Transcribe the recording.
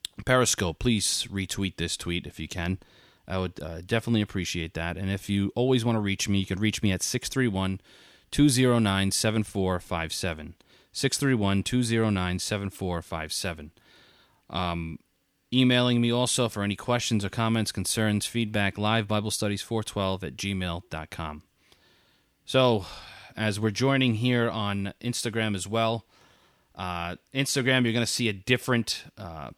periscope please retweet this tweet if you can i would uh, definitely appreciate that and if you always want to reach me you can reach me at 631-209-7457 631-209-7457 um, emailing me also for any questions or comments concerns feedback live bible studies 412 at gmail.com so as we're joining here on instagram as well uh, instagram, you're going to see a different uh,